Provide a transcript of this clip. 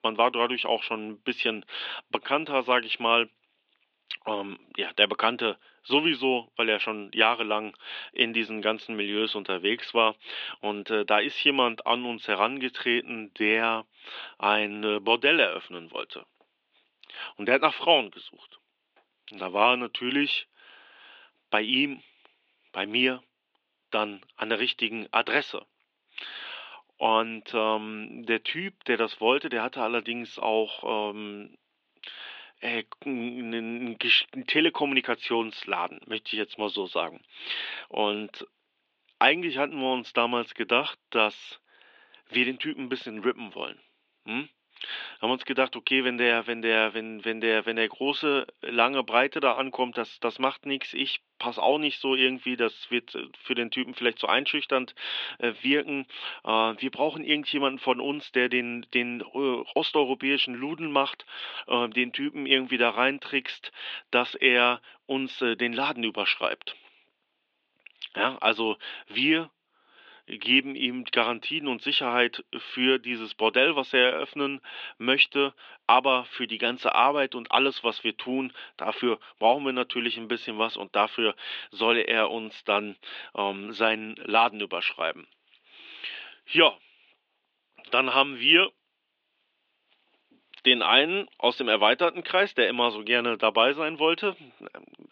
man war dadurch auch schon ein bisschen bekannter, sage ich mal. Um, ja, der Bekannte sowieso, weil er schon jahrelang in diesen ganzen Milieus unterwegs war. Und äh, da ist jemand an uns herangetreten, der ein Bordell eröffnen wollte. Und der hat nach Frauen gesucht. Und da war natürlich bei ihm, bei mir, dann an der richtigen Adresse. Und ähm, der Typ, der das wollte, der hatte allerdings auch, ähm, einen Telekommunikationsladen möchte ich jetzt mal so sagen und eigentlich hatten wir uns damals gedacht dass wir den Typen ein bisschen rippen wollen hm? da haben wir uns gedacht okay wenn der wenn der wenn wenn der wenn der große lange Breite da ankommt das das macht nichts ich Passt auch nicht so irgendwie. Das wird für den Typen vielleicht zu so einschüchternd wirken. Wir brauchen irgendjemanden von uns, der den, den osteuropäischen Luden macht, den Typen irgendwie da reintrickst, dass er uns den Laden überschreibt. Ja, also wir. Geben ihm Garantien und Sicherheit für dieses Bordell, was er eröffnen möchte, aber für die ganze Arbeit und alles, was wir tun. Dafür brauchen wir natürlich ein bisschen was und dafür soll er uns dann ähm, seinen Laden überschreiben. Ja, dann haben wir. Den einen aus dem erweiterten Kreis, der immer so gerne dabei sein wollte,